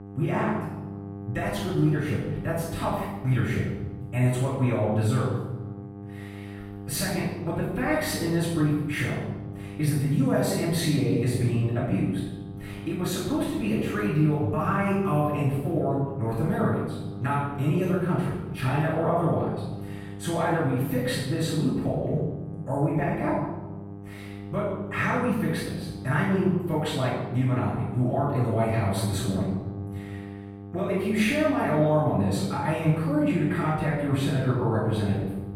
we act. That's good leadership. That's tough leadership. And it's what we all deserve. Second, what the facts in this brief show is that the USMCA is being abused. It was supposed to be a trade deal by, of, and for North Americans. Not any other country, China or otherwise. So either we fix this loophole or we back out. But how do we fix this? And I mean folks like you and I who aren't in the White House this morning. Well, if you share my alarm on this, I encourage you to contact your senator or representative.